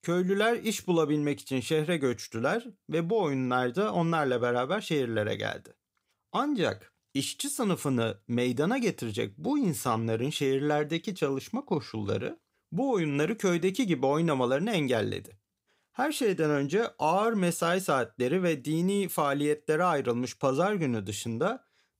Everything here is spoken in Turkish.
Köylüler iş bulabilmek için şehre göçtüler ve bu oyunlar da onlarla beraber şehirlere geldi. Ancak işçi sınıfını meydana getirecek bu insanların şehirlerdeki çalışma koşulları bu oyunları köydeki gibi oynamalarını engelledi. Her şeyden önce ağır mesai saatleri ve dini faaliyetlere ayrılmış pazar günü dışında